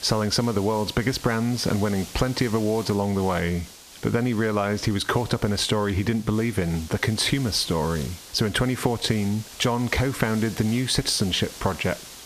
selling some of the world's biggest brands and winning plenty of awards along the way. But then he realized he was caught up in a story he didn't believe in the consumer story. So in 2014, John co founded the New Citizenship Project.